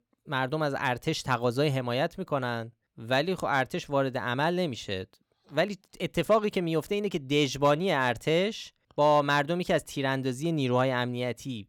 مردم از ارتش تقاضای حمایت میکنن ولی خب ارتش وارد عمل نمیشه ولی اتفاقی که میفته اینه که دژبانی ارتش با مردمی که از تیراندازی نیروهای امنیتی